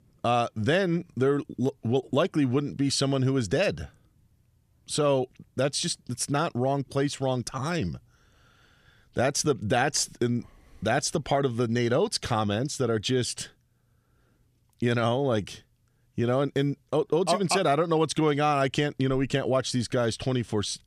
uh, then there l- likely wouldn't be someone who is dead. So that's just it's not wrong place, wrong time. That's the that's and that's the part of the Nate Oates comments that are just, you know, like, you know, and, and Oates uh, even said, I, "I don't know what's going on. I can't, you know, we can't watch these guys twenty four,